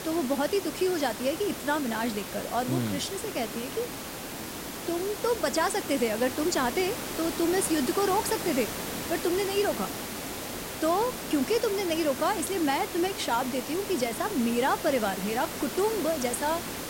तो वो बहुत ही दुखी हो जाती है कि इतना विनाश देखकर और वो कृष्ण से कहती है कि तुम तो बचा सकते थे अगर तुम चाहते तो तुम इस युद्ध को रोक सकते थे पर तुमने नहीं रोका तो क्योंकि तुमने नहीं रोका इसलिए मैं तुम्हें एक श्राप देती हूँ कि जैसा मेरा परिवार मेरा कुटुंब जैसा